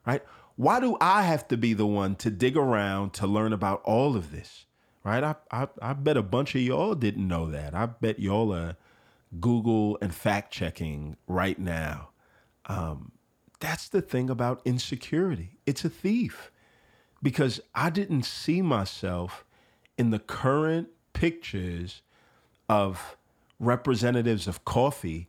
Right? Why do I have to be the one to dig around to learn about all of this? Right, I, I I bet a bunch of y'all didn't know that. I bet y'all are Google and fact checking right now. Um, that's the thing about insecurity; it's a thief. Because I didn't see myself in the current pictures of representatives of coffee.